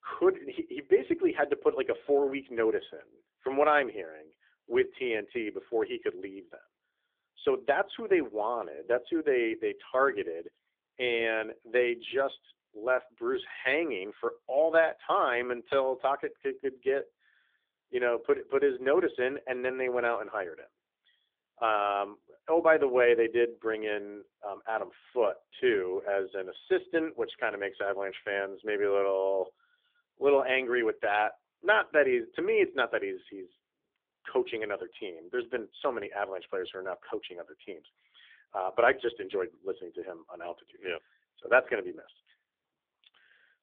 Could he, he basically had to put like a four week notice in, from what I'm hearing, with TNT before he could leave them? So that's who they wanted, that's who they they targeted, and they just left Bruce hanging for all that time until Tocket could, could get you know put, put his notice in, and then they went out and hired him. Um, oh, by the way, they did bring in um Adam Foot too as an assistant, which kind of makes Avalanche fans maybe a little. A little angry with that. Not that he's to me. It's not that he's he's coaching another team. There's been so many Avalanche players who are now coaching other teams, uh, but I just enjoyed listening to him on altitude. Yeah. So that's going to be missed.